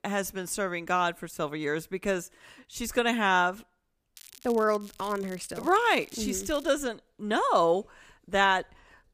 has been serving God for several years because she's going to have the world on her still, right? Mm-hmm. She still doesn't know that.